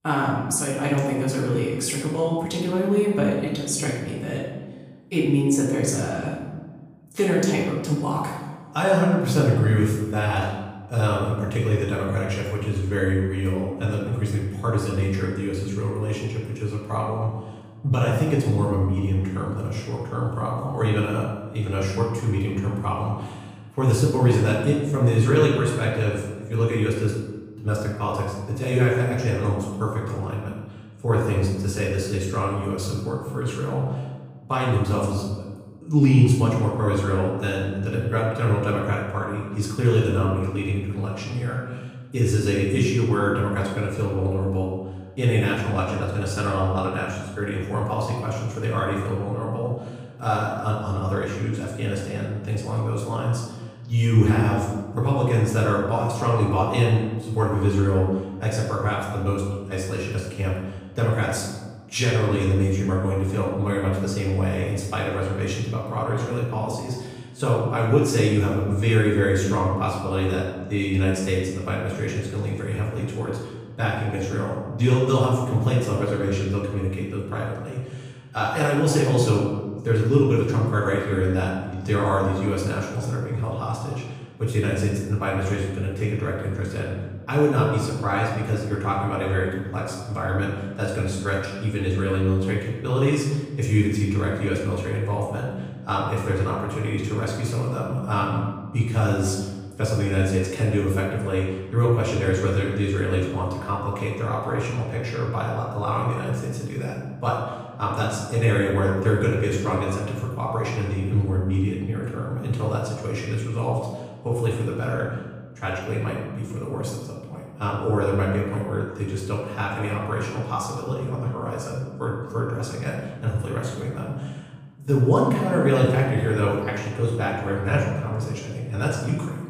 Um, so I, I don't think those are really extricable, particularly. But it does strike me that it means that there's a thinner tightrope to walk. I 100% agree with that. Um, and particularly the Democratic shift, which is very real, and the increasingly partisan nature of the U.S.-Israel relationship, which is a problem. But I think it's more of a medium-term than a short-term problem, or even a even a short-to-medium-term problem, for the simple reason that, it, from the Israeli perspective, if you look at U.S. domestic politics, it's, you have actually have an almost perfect alignment for things to say. This is a strong U.S. support for Israel. Biden himself is leans much more pro-Israel than the De- general Democratic Party. He's clearly the nominee leading into an election year. This is an issue where Democrats are going to feel vulnerable in a national election that's going to center on a lot of national security and foreign policy questions where they already feel vulnerable uh, on, on other issues, Afghanistan, things along those lines. You have Republicans that are bought, strongly bought in, supportive of Israel, except for perhaps the most isolationist camp. Democrats – Generally, in the mainstream, are going to feel very much the same way, in spite of reservations about broader Israeli policies. So, I would say you have a very, very strong possibility that the United States and the Biden administration is going to lean very heavily towards backing Israel. They'll, they'll have complaints, they'll have reservations, they'll communicate those privately, uh, and I will say also there's a little bit of a trump card right here in that there are these u.s. nationals that are being held hostage, which the united states and the biden administration is going to take a direct interest in. i would not be surprised because you're talking about a very complex environment that's going to stretch even israeli military capabilities. if you even see direct u.s. military involvement, um, if there's an opportunity to rescue some of them, um, because something the united states can do effectively. the real question there is whether the israelis want to complicate their operational picture by al- allowing the united states to do that. but um, that's an area where they're going to be a strong incentive for cooperation in the in more immediate near term until that situation is resolved, hopefully for the better, tragically it might be for the worse at some point, um, or there might be a point where they just don't have any operational possibility on the horizon for, for addressing it and hopefully rescuing them. the one countervailing factor here, though, actually goes back to our international conversation, i think, and that's ukraine.